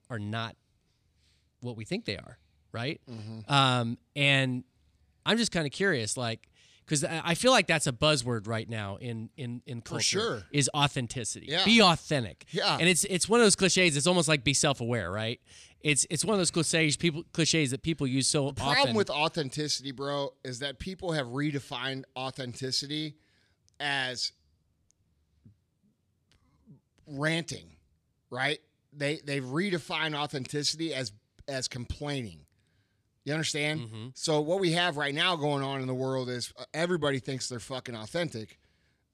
are not what we think they are right mm-hmm. um, and i'm just kind of curious like 'Cause I feel like that's a buzzword right now in in, in culture. For sure. Is authenticity. Yeah. Be authentic. Yeah. And it's it's one of those clichés, it's almost like be self aware, right? It's it's one of those cliches, people clichés that people use so often. the problem often. with authenticity, bro, is that people have redefined authenticity as ranting, right? They they've redefined authenticity as as complaining. You understand? Mm-hmm. So, what we have right now going on in the world is everybody thinks they're fucking authentic,